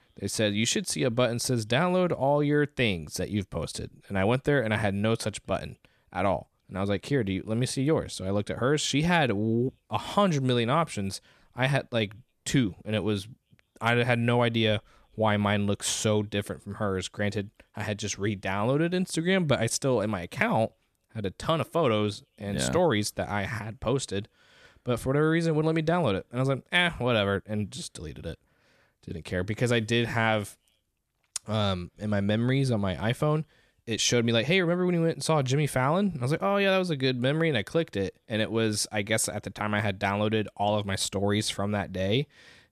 they said you should see a button that says download all your things that you've posted. And I went there and I had no such button at all. And I was like, "Here, do you let me see yours?" So I looked at hers. She had hundred million options. I had like two, and it was—I had no idea why mine looked so different from hers. Granted, I had just re-downloaded Instagram, but I still, in my account, had a ton of photos and yeah. stories that I had posted. But for whatever reason, it wouldn't let me download it. And I was like, "Eh, whatever," and just deleted it. Didn't care because I did have um, in my memories on my iPhone it showed me like hey remember when you went and saw jimmy fallon and i was like oh yeah that was a good memory and i clicked it and it was i guess at the time i had downloaded all of my stories from that day